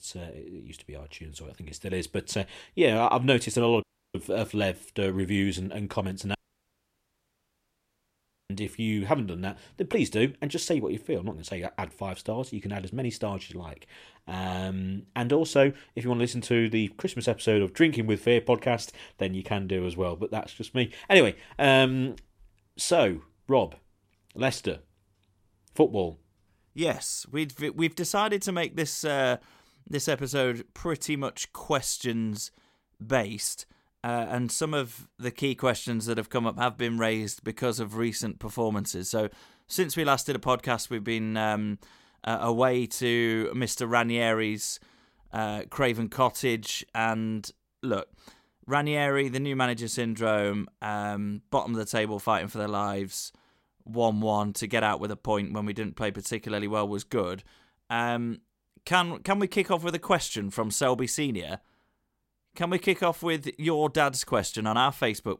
uh, it used to be iTunes, or I think it still is. But uh, yeah, I've noticed that a lot of have, have left uh, reviews and, and comments and that And if you haven't done that, then please do, and just say what you feel. I'm not going to say uh, add five stars. You can add as many stars as you like. Um, and also, if you want to listen to the Christmas episode of Drinking with Fear podcast, then you can do as well. But that's just me, anyway. Um, so Rob, Lester, football. Yes, we've we've decided to make this, uh, this episode pretty much questions based. Uh, and some of the key questions that have come up have been raised because of recent performances. So since we last did a podcast, we've been um, uh, away to Mr. Ranieri's uh, Craven Cottage and look, Ranieri, the new manager syndrome, um, bottom of the table fighting for their lives. One one to get out with a point when we didn't play particularly well was good. Um, can can we kick off with a question from Selby Senior? Can we kick off with your dad's question on our